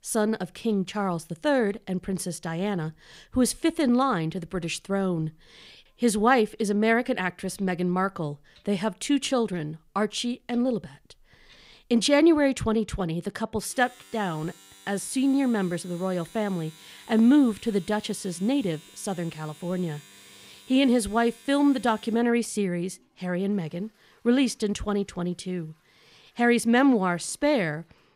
son of King Charles III and Princess Diana, who is fifth in line to the British throne. His wife is American actress Meghan Markle. They have two children, Archie and Lilibet. In January 2020, the couple stepped down as senior members of the royal family and moved to the Duchess's native Southern California. He and his wife filmed the documentary series, Harry and Meghan, released in 2022. Harry's memoir, Spare,